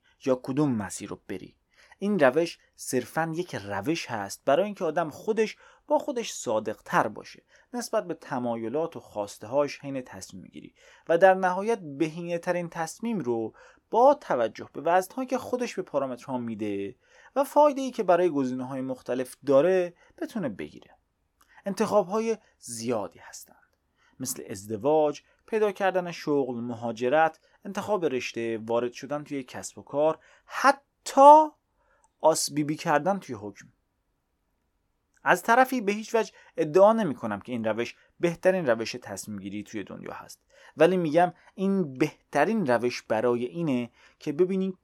یا کدوم مسیر رو بری این روش صرفا یک روش هست برای اینکه آدم خودش با خودش صادق تر باشه نسبت به تمایلات و خواسته هاش حین تصمیم گیری و در نهایت بهینه ترین تصمیم رو با توجه به وزنهایی که خودش به پارامترها میده و فایده ای که برای گزینه های مختلف داره بتونه بگیره انتخاب های زیادی هستند مثل ازدواج پیدا کردن شغل مهاجرت انتخاب رشته وارد شدن توی کسب و کار حتی آس بی بی کردن توی حکم از طرفی به هیچ وجه ادعا نمی کنم که این روش بهترین روش تصمیم گیری توی دنیا هست ولی میگم این بهترین روش برای اینه که ببینی